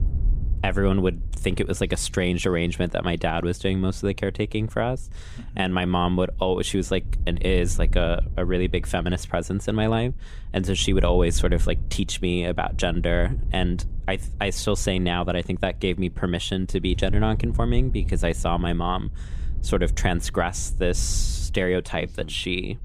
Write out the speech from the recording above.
everyone would think, it was like a strange arrangement that my dad was doing most of the caretaking for us, mm-hmm. and my mom would always. She was like and is like a, a really big feminist presence in my life, and so she would always sort of like teach me about gender. And I I still say now that I think that gave me permission to be gender nonconforming because I saw my mom. Sort of transgress this stereotype that she